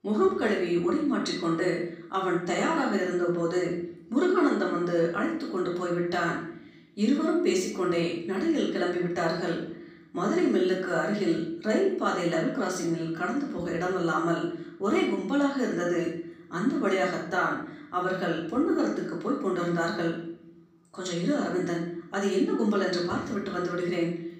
முகம் கழுவி உடை மாற்றிக்கொண்டு அவன் தயாராக இருந்தபோது முருகானந்தம் வந்து அழைத்து கொண்டு போய்விட்டான் இருவரும் பேசிக்கொண்டே நடையில் கிளம்பிவிட்டார்கள் மதுரை மில்லுக்கு அருகில் ரயில் பாதை லெவல் கிராசிங்கில் கடந்து போக இடமில்லாமல் ஒரே கும்பலாக இருந்தது அந்த வழியாகத்தான் அவர்கள் பொன்னகரத்துக்குப் போய் கொண்டிருந்தார்கள் கொஞ்சம் இரு அரவிந்தன் அது என்ன கும்பல் என்று பார்த்துவிட்டு வந்து விடுகிறேன்